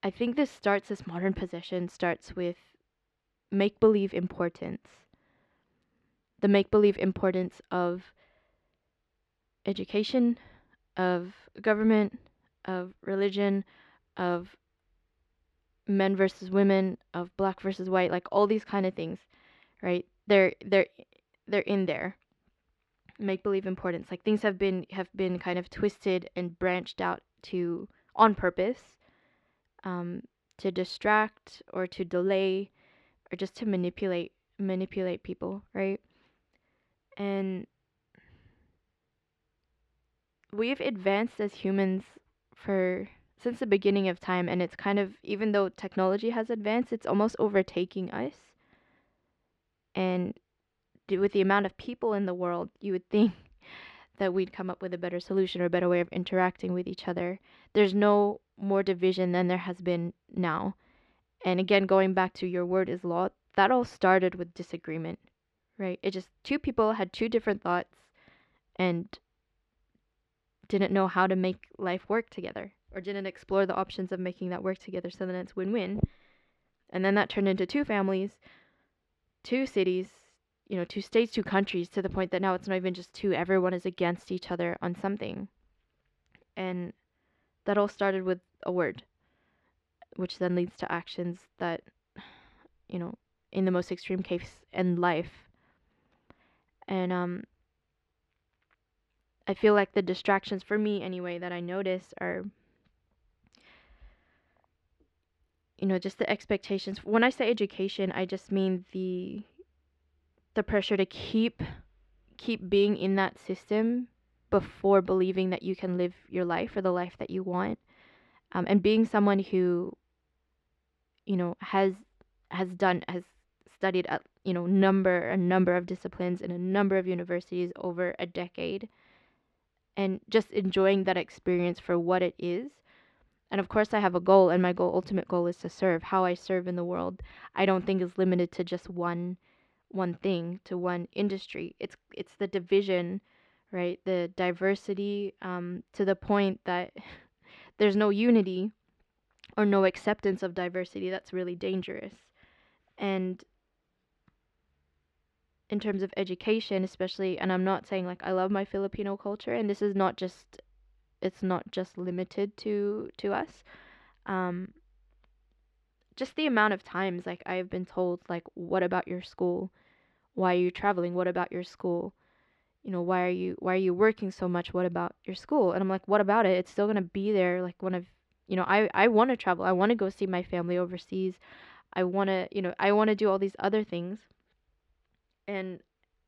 I think this starts. This modern possession starts with make believe importance. The make believe importance of education, of government, of religion, of men versus women of black versus white like all these kind of things right they're they're they're in there make believe importance like things have been have been kind of twisted and branched out to on purpose um to distract or to delay or just to manipulate manipulate people right and we've advanced as humans for since the beginning of time and it's kind of even though technology has advanced it's almost overtaking us and with the amount of people in the world you would think that we'd come up with a better solution or a better way of interacting with each other there's no more division than there has been now and again going back to your word is law that all started with disagreement right it just two people had two different thoughts and didn't know how to make life work together or didn't explore the options of making that work together, so then it's win-win, and then that turned into two families, two cities, you know, two states, two countries, to the point that now it's not even just two. Everyone is against each other on something, and that all started with a word, which then leads to actions that, you know, in the most extreme case in life. And um, I feel like the distractions for me, anyway, that I notice are. you know just the expectations when i say education i just mean the the pressure to keep keep being in that system before believing that you can live your life or the life that you want um, and being someone who you know has has done has studied a you know number a number of disciplines in a number of universities over a decade and just enjoying that experience for what it is and of course I have a goal and my goal ultimate goal is to serve how I serve in the world I don't think is limited to just one one thing to one industry it's it's the division right the diversity um to the point that there's no unity or no acceptance of diversity that's really dangerous and in terms of education especially and I'm not saying like I love my Filipino culture and this is not just it's not just limited to to us um, just the amount of times like i have been told like what about your school why are you traveling what about your school you know why are you why are you working so much what about your school and i'm like what about it it's still going to be there like one of you know i i want to travel i want to go see my family overseas i want to you know i want to do all these other things and